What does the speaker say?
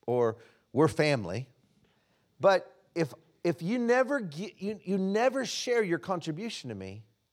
or we're family, but if if you never, get, you, you never share your contribution to me,